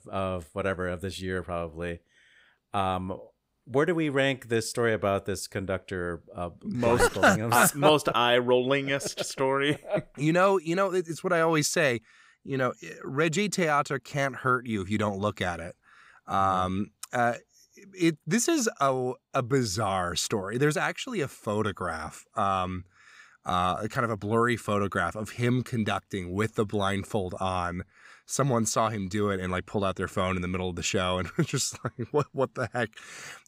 of whatever of this year probably um where do we rank this story about this conductor uh, most most eye-rollingest story you know you know it's what I always say you know reggie teatro can't hurt you if you don't look at it um uh it this is a a bizarre story there's actually a photograph um uh, a kind of a blurry photograph of him conducting with the blindfold on someone saw him do it and like pulled out their phone in the middle of the show and was just like what what the heck